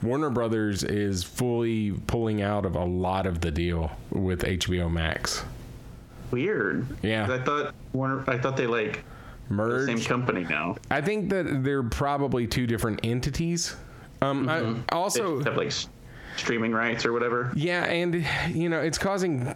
Warner Brothers is fully pulling out of a lot of the deal with HBO Max. Weird. Yeah. I thought Warner I thought they like merged the same company now. I think that they're probably two different entities. Um mm-hmm. I also they have like streaming rights or whatever yeah and you know it's causing